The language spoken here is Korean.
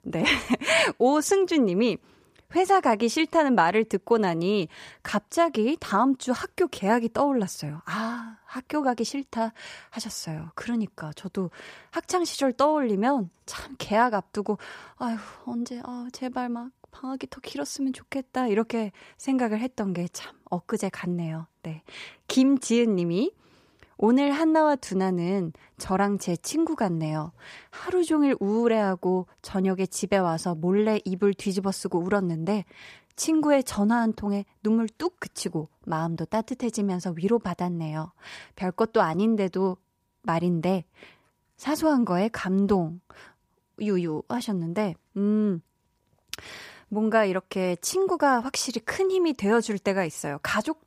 네. 오승주님이 회사 가기 싫다는 말을 듣고 나니 갑자기 다음 주 학교 계약이 떠올랐어요. 아, 학교 가기 싫다 하셨어요. 그러니까 저도 학창 시절 떠올리면 참 계약 앞두고, 아휴, 언제, 아, 제발 막 방학이 더 길었으면 좋겠다. 이렇게 생각을 했던 게참 엊그제 같네요. 네. 김지은 님이 오늘 한나와 두나는 저랑 제 친구 같네요. 하루 종일 우울해하고 저녁에 집에 와서 몰래 이불 뒤집어쓰고 울었는데 친구의 전화 한 통에 눈물 뚝 그치고 마음도 따뜻해지면서 위로받았네요. 별것도 아닌데도 말인데 사소한 거에 감동 유유하셨는데 음. 뭔가 이렇게 친구가 확실히 큰 힘이 되어줄 때가 있어요.